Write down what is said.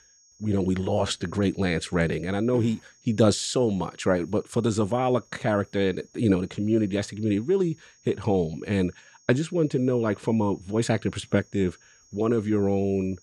you know we lost the great lance redding and i know he he does so much right but for the zavala character and you know the community yes, the community really hit home and i just wanted to know like from a voice actor perspective one of your own